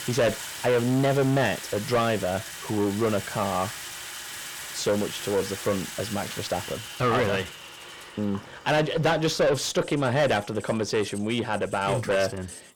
He said, I have never met a driver who will run a car so much towards the front as Max Verstappen. Oh, really? And I, that just sort of stuck in my head after the conversation we had about uh,